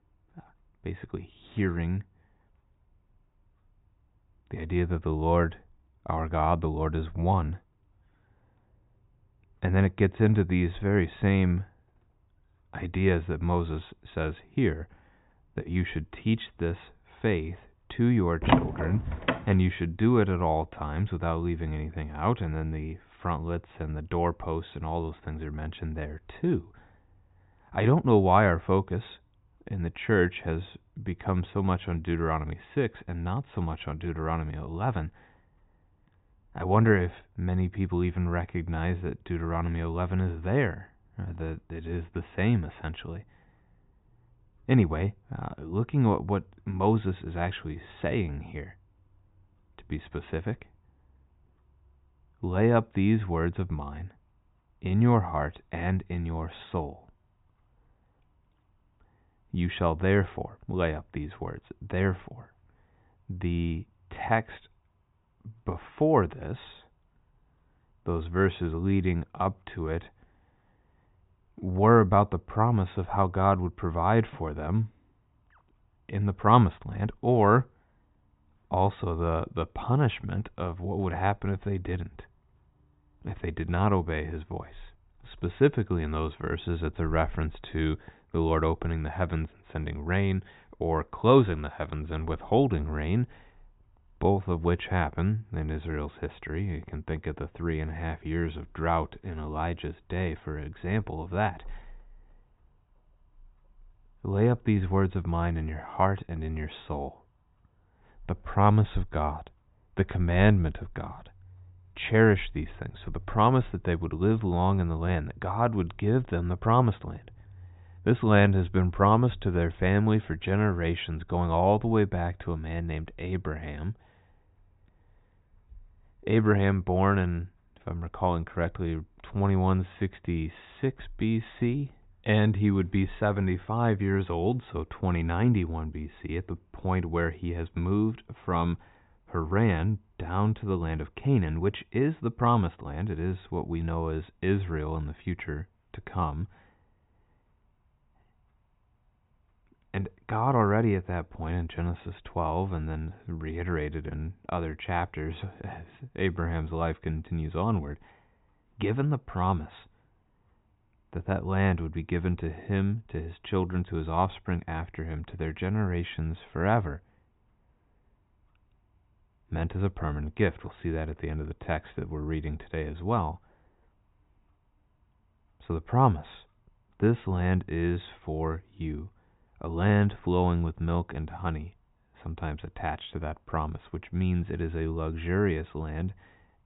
uh, basically, hearing, the idea that the Lord, our God, the Lord is one. And then it gets into these very same ideas that Moses says here. That you should teach this faith to your children, and you should do it at all times without leaving anything out, and then the frontlets and the doorposts and all those things are mentioned there too. I don't know why our focus in the church has become so much on Deuteronomy 6 and not so much on Deuteronomy 11. I wonder if many people even recognize that Deuteronomy 11 is there, or that it is the same essentially. Anyway, uh, looking at what Moses is actually saying here, to be specific, lay up these words of mine in your heart and in your soul. You shall therefore lay up these words, therefore. The text before this, those verses leading up to it, were about the promise of how God would provide for them in the promised land or also the the punishment of what would happen if they didn't if they did not obey his voice specifically in those verses it's a reference to the Lord opening the heavens and sending rain or closing the heavens and withholding rain both of which happen in Israel's history. You can think of the three and a half years of drought in Elijah's day, for example, of that. Lay up these words of mine in your heart and in your soul. The promise of God, the commandment of God. Cherish these things. So, the promise that they would live long in the land, that God would give them the promised land. This land has been promised to their family for generations, going all the way back to a man named Abraham. Abraham born in if i'm recalling correctly 2166 BC and he would be 75 years old so 2091 BC at the point where he has moved from Haran down to the land of Canaan which is the promised land it is what we know as Israel in the future to come And God already at that point in Genesis 12, and then reiterated in other chapters as Abraham's life continues onward, given the promise that that land would be given to him, to his children, to his offspring after him, to their generations forever, meant as a permanent gift. We'll see that at the end of the text that we're reading today as well. So the promise this land is for you. A land flowing with milk and honey, sometimes attached to that promise, which means it is a luxurious land